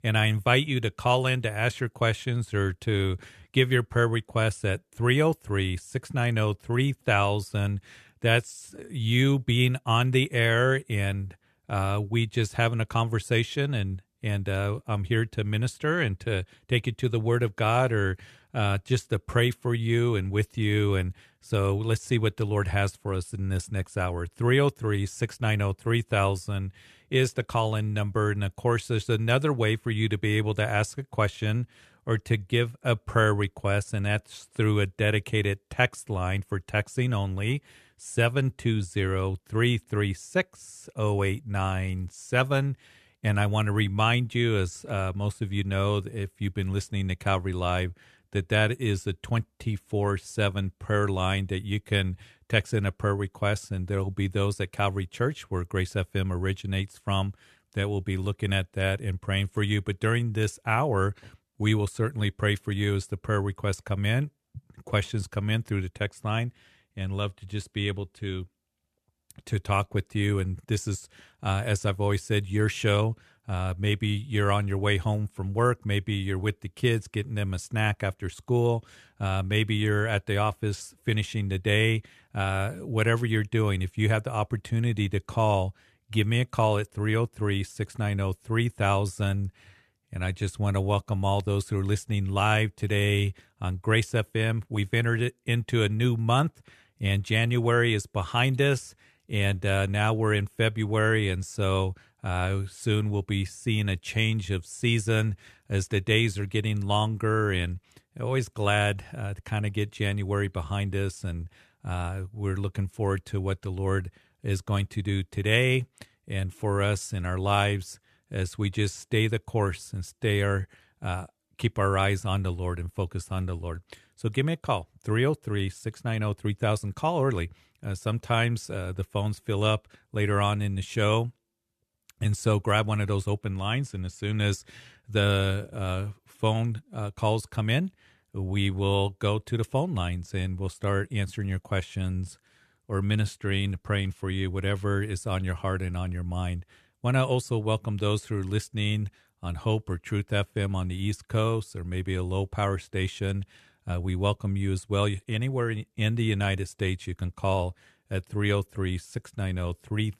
and i invite you to call in to ask your questions or to give your prayer requests at 303-690-3000 that's you being on the air and uh, we just having a conversation and, and uh I'm here to minister and to take you to the Word of God or uh, just to pray for you and with you and so let's see what the Lord has for us in this next hour. three oh three six nine oh three thousand is the call in number and of course there's another way for you to be able to ask a question or to give a prayer request and that's through a dedicated text line for texting only. 720 336 0897. And I want to remind you, as uh, most of you know, if you've been listening to Calvary Live, that that is a 24 7 prayer line that you can text in a prayer request. And there will be those at Calvary Church, where Grace FM originates from, that will be looking at that and praying for you. But during this hour, we will certainly pray for you as the prayer requests come in, questions come in through the text line. And love to just be able to, to talk with you. And this is, uh, as I've always said, your show. Uh, maybe you're on your way home from work. Maybe you're with the kids getting them a snack after school. Uh, maybe you're at the office finishing the day. Uh, whatever you're doing, if you have the opportunity to call, give me a call at 303 690 3000. And I just want to welcome all those who are listening live today on Grace FM. We've entered it into a new month. And January is behind us. And uh, now we're in February. And so uh, soon we'll be seeing a change of season as the days are getting longer. And always glad uh, to kind of get January behind us. And uh, we're looking forward to what the Lord is going to do today and for us in our lives as we just stay the course and stay our uh, keep our eyes on the Lord and focus on the Lord. So, give me a call, 303 690 3000. Call early. Uh, sometimes uh, the phones fill up later on in the show. And so, grab one of those open lines. And as soon as the uh, phone uh, calls come in, we will go to the phone lines and we'll start answering your questions or ministering, praying for you, whatever is on your heart and on your mind. I want to also welcome those who are listening on Hope or Truth FM on the East Coast or maybe a low power station. Uh, we welcome you as well. Anywhere in the United States, you can call at 303 690